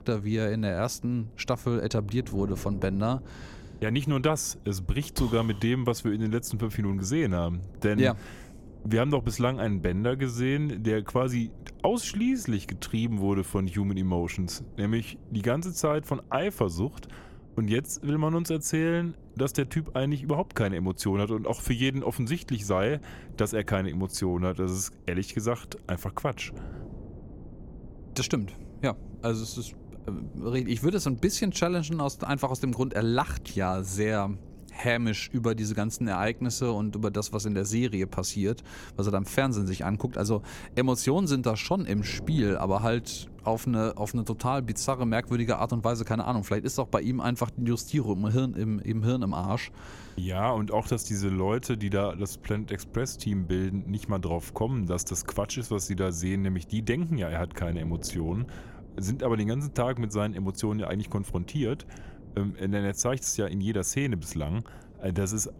wie er in der ersten Staffel etabliert wurde von Bender. Ja, nicht nur das, es bricht sogar mit dem, was wir in den letzten fünf Minuten gesehen haben, denn ja. Wir haben doch bislang einen Bänder gesehen, der quasi ausschließlich getrieben wurde von Human Emotions, nämlich die ganze Zeit von Eifersucht. Und jetzt will man uns erzählen, dass der Typ eigentlich überhaupt keine Emotion hat und auch für jeden offensichtlich sei, dass er keine Emotion hat. Das ist ehrlich gesagt einfach Quatsch. Das stimmt, ja. also es ist, Ich würde es ein bisschen challengen, aus, einfach aus dem Grund, er lacht ja sehr. Hämisch über diese ganzen Ereignisse und über das, was in der Serie passiert, was er dann im Fernsehen sich anguckt. Also Emotionen sind da schon im Spiel, aber halt auf eine, auf eine total bizarre, merkwürdige Art und Weise, keine Ahnung, vielleicht ist auch bei ihm einfach die Justierung im Hirn im, im Hirn im Arsch. Ja, und auch, dass diese Leute, die da das Planet Express-Team bilden, nicht mal drauf kommen, dass das Quatsch ist, was sie da sehen, nämlich die denken ja, er hat keine Emotionen, sind aber den ganzen Tag mit seinen Emotionen ja eigentlich konfrontiert. Ähm, denn er zeigt es ja in jeder Szene bislang, das ist,